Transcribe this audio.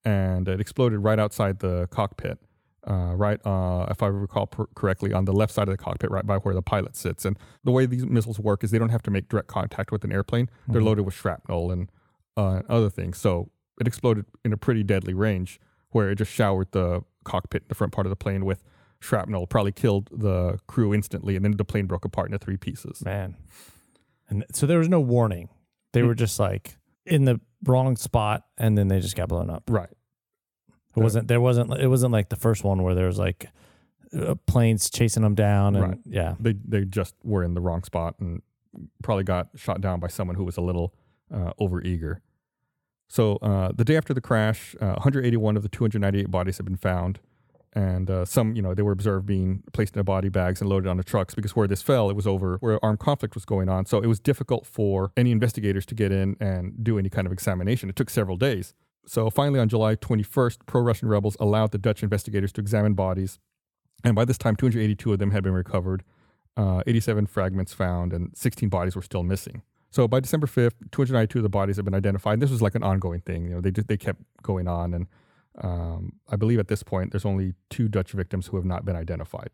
and it exploded right outside the cockpit, uh, right uh, if I recall per- correctly, on the left side of the cockpit, right by where the pilot sits. And the way these missiles work is they don't have to make direct contact with an airplane. Mm-hmm. They're loaded with shrapnel and, uh, and other things, so it exploded in a pretty deadly range. Where it just showered the cockpit, the front part of the plane with shrapnel, probably killed the crew instantly, and then the plane broke apart into three pieces. Man, and so there was no warning; they it, were just like in the wrong spot, and then they just got blown up. Right? It wasn't there. wasn't It wasn't like the first one where there was like planes chasing them down, and right. yeah, they they just were in the wrong spot and probably got shot down by someone who was a little uh, overeager. So uh, the day after the crash, uh, 181 of the 298 bodies had been found. And uh, some, you know, they were observed being placed in body bags and loaded on the trucks because where this fell, it was over where armed conflict was going on. So it was difficult for any investigators to get in and do any kind of examination. It took several days. So finally, on July 21st, pro-Russian rebels allowed the Dutch investigators to examine bodies. And by this time, 282 of them had been recovered. Uh, 87 fragments found and 16 bodies were still missing. So by December 5th, 292 of the bodies have been identified. And this was like an ongoing thing, you know, they, they kept going on and um, I believe at this point there's only two Dutch victims who have not been identified.